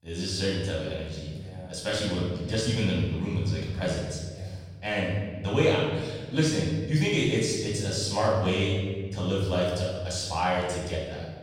is this certain type of energy yeah especially when just even in the room it's like a presence yeah and the way I... listen do you think it, it's it's a smart way to live life to aspire to get that.